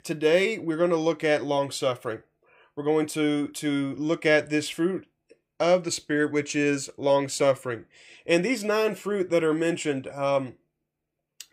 today we're going to look at long suffering we're going to to look at this fruit Of the Spirit, which is long suffering. And these nine fruit that are mentioned, um,